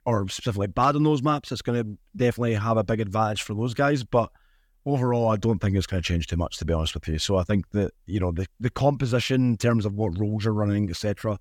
or specifically bad on those maps. It's going to definitely have a big advantage for those guys. But overall I don't think it's going to change too much to be honest with you so I think that you know the, the composition in terms of what roles are running etc